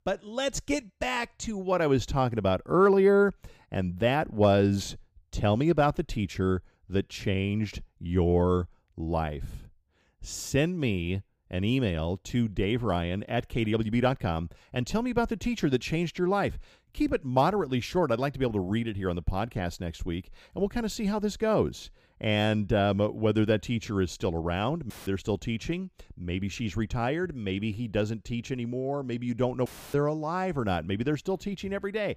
But let's get back to what I was talking about earlier. And that was tell me about the teacher that changed your life. Send me. An email to Dave Ryan at KDWB.com and tell me about the teacher that changed your life. Keep it moderately short. I'd like to be able to read it here on the podcast next week and we'll kind of see how this goes and um, whether that teacher is still around. Maybe they're still teaching. Maybe she's retired. Maybe he doesn't teach anymore. Maybe you don't know they're alive or not. Maybe they're still teaching every day.